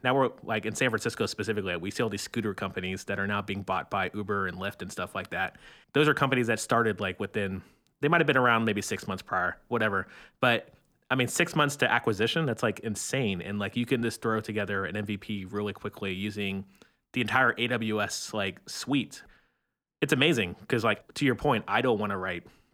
now we're like in San Francisco specifically, we see all these scooter companies that are now being bought by Uber and Lyft and stuff like that. Those are companies that started like within they might have been around maybe six months prior, whatever. But I mean, six months to acquisition—that's like insane. And like, you can just throw together an MVP really quickly using the entire AWS like suite. It's amazing because, like, to your point, I don't want to write back